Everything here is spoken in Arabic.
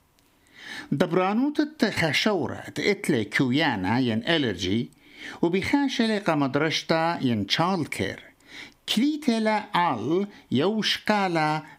دبرانوت التخشورة تقتل كويانا ين الرجي وبيخاش لقى مدرشتا ين تشالكير. كويتله آل يوشكالا